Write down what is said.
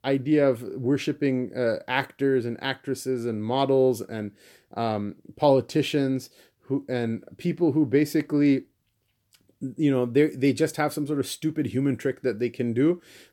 idea of worshiping uh, actors and actresses and models and um, politicians who and people who basically you know they they just have some sort of stupid human trick that they can do